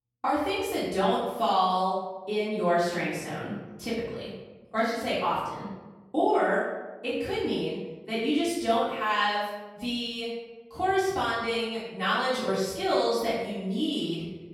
are things that don't fall in your strength zone typically or I should say often or it could mean that you just don't have the corresponding knowledge or skills that you need